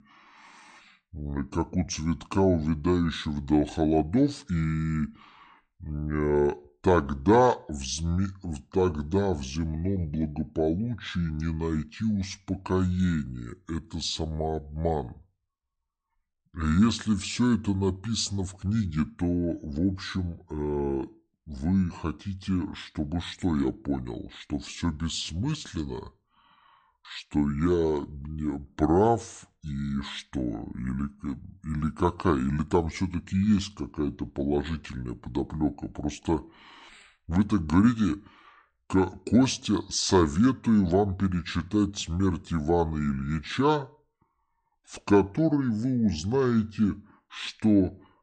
как у цветка, увядающего до холодов, и Тогда, тогда в земном благополучии не найти успокоения. Это самообман. Если все это написано в книге, то, в общем, вы хотите, чтобы что я понял? Что все бессмысленно? Что я прав? И что? Или, или какая? Или там все-таки есть какая-то положительная подоплека? Просто вы так говорите, Костя, советую вам перечитать Смерть Ивана Ильича, в которой вы узнаете, что